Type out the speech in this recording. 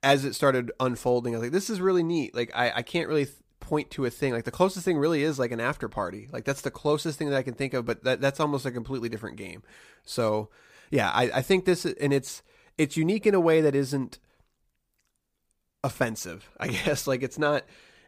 as it started unfolding i was like this is really neat like i i can't really th- point to a thing like the closest thing really is like an after party like that's the closest thing that i can think of but that that's almost a completely different game so yeah i i think this and it's it's unique in a way that isn't offensive i guess like it's not